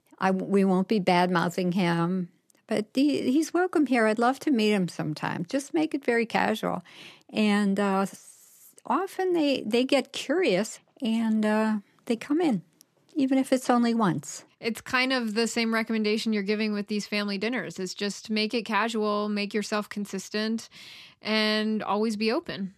i we won't be bad mouthing him but he, he's welcome here i'd love to meet him sometime just make it very casual and uh Often they, they get curious and uh, they come in, even if it's only once. It's kind of the same recommendation you're giving with these family dinners. It's just make it casual, make yourself consistent, and always be open.